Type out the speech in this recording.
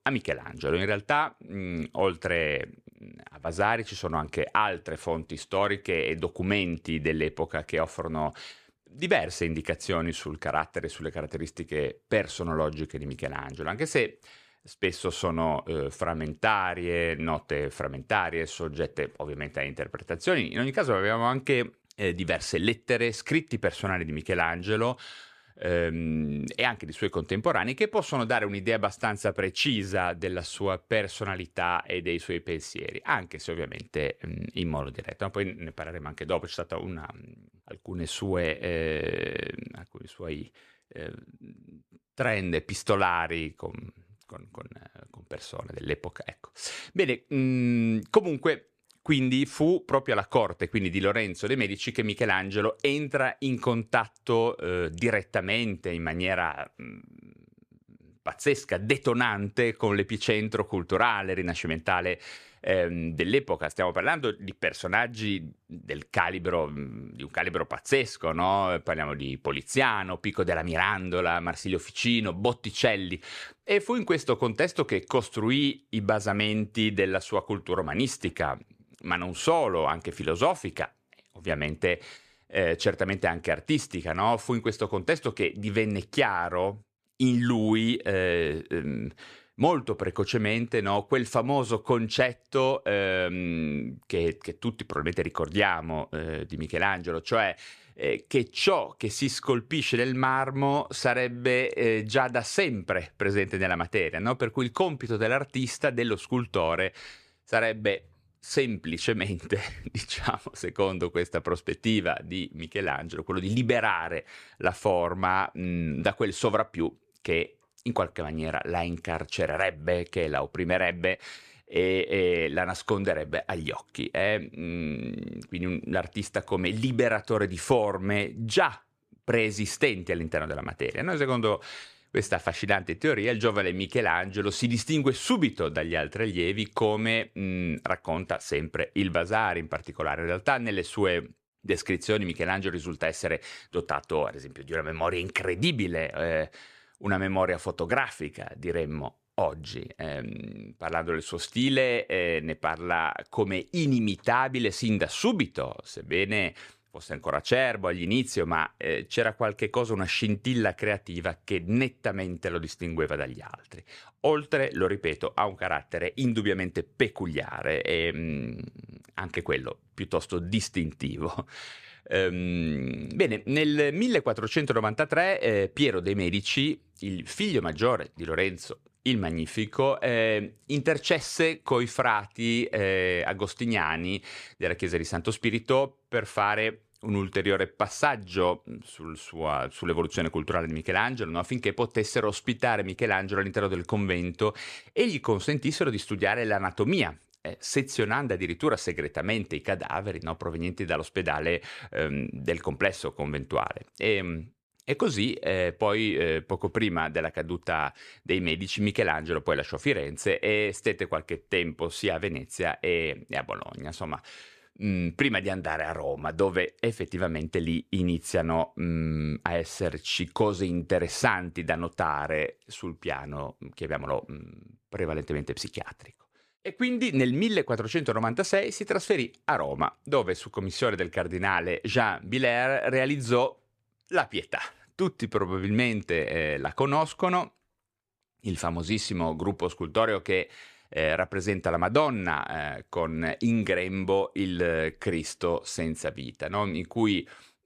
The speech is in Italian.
a Michelangelo. In realtà, mh, oltre a Vasari ci sono anche altre fonti storiche e documenti dell'epoca che offrono diverse indicazioni sul carattere e sulle caratteristiche personologiche di Michelangelo, anche se spesso sono eh, frammentarie, note frammentarie, soggette ovviamente a interpretazioni. In ogni caso abbiamo anche eh, diverse lettere, scritti personali di Michelangelo ehm, e anche di suoi contemporanei, che possono dare un'idea abbastanza precisa della sua personalità e dei suoi pensieri, anche se ovviamente mh, in modo diretto. Ma poi ne parleremo anche dopo, c'è stata una, alcune sue, eh, alcuni suoi eh, trend epistolari. Con, con, con, eh, con persone dell'epoca, ecco. Bene, mh, comunque, quindi fu proprio alla corte, quindi di Lorenzo De Medici, che Michelangelo entra in contatto eh, direttamente in maniera. Mh, pazzesca, detonante con l'epicentro culturale rinascimentale eh, dell'epoca, stiamo parlando di personaggi del calibro, di un calibro pazzesco, no? parliamo di Poliziano, Pico della Mirandola, Marsilio Ficino, Botticelli, e fu in questo contesto che costruì i basamenti della sua cultura umanistica, ma non solo, anche filosofica, ovviamente eh, certamente anche artistica, no? fu in questo contesto che divenne chiaro in lui, eh, molto precocemente, no, quel famoso concetto eh, che, che tutti probabilmente ricordiamo eh, di Michelangelo, cioè eh, che ciò che si scolpisce nel marmo sarebbe eh, già da sempre presente nella materia. No? Per cui, il compito dell'artista, dello scultore, sarebbe semplicemente, diciamo, secondo questa prospettiva di Michelangelo, quello di liberare la forma mh, da quel sovrappiù. Che in qualche maniera la incarcererebbe, che la opprimerebbe e, e la nasconderebbe agli occhi. Eh? Quindi, un, l'artista come liberatore di forme già preesistenti all'interno della materia. Noi Secondo questa affascinante teoria, il giovane Michelangelo si distingue subito dagli altri allievi, come mh, racconta sempre il Vasari, in particolare. In realtà, nelle sue descrizioni, Michelangelo risulta essere dotato, ad esempio, di una memoria incredibile. Eh, una memoria fotografica, diremmo, oggi. Eh, parlando del suo stile, eh, ne parla come inimitabile sin da subito, sebbene fosse ancora acerbo all'inizio, ma eh, c'era qualche cosa, una scintilla creativa che nettamente lo distingueva dagli altri. Oltre, lo ripeto, ha un carattere indubbiamente peculiare e eh, anche quello piuttosto distintivo. Um, bene, nel 1493 eh, Piero dei Medici, il figlio maggiore di Lorenzo il Magnifico, eh, intercesse coi frati eh, agostiniani della Chiesa di Santo Spirito per fare un ulteriore passaggio sul sua, sull'evoluzione culturale di Michelangelo, no? affinché potessero ospitare Michelangelo all'interno del convento e gli consentissero di studiare l'anatomia sezionando addirittura segretamente i cadaveri no, provenienti dall'ospedale ehm, del complesso conventuale. E, e così eh, poi, eh, poco prima della caduta dei medici, Michelangelo poi lasciò Firenze e stette qualche tempo sia a Venezia che a Bologna, insomma, mh, prima di andare a Roma, dove effettivamente lì iniziano mh, a esserci cose interessanti da notare sul piano, chiamiamolo, mh, prevalentemente psichiatrico. E quindi nel 1496 si trasferì a Roma, dove su commissione del cardinale Jean Bilère realizzò La Pietà. Tutti probabilmente eh, la conoscono, il famosissimo gruppo scultoreo che eh, rappresenta la Madonna eh, con in grembo il Cristo senza vita. No? In cui